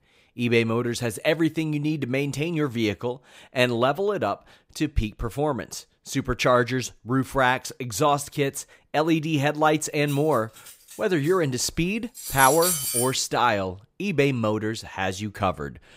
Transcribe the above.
eBay Motors has everything you need to maintain your vehicle and level it up to peak performance. Superchargers, roof racks, exhaust kits, LED headlights, and more. Whether you're into speed, power, or style, eBay Motors has you covered.